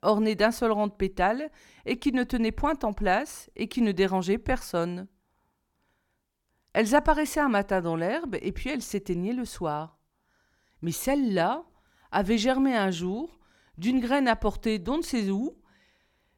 ornées d'un seul rang de pétales, et qui ne tenaient point en place et qui ne dérangeaient personne. Elles apparaissaient un matin dans l'herbe, et puis elles s'éteignaient le soir. Mais celle-là avait germé un jour d'une graine apportée d'on ne sait où.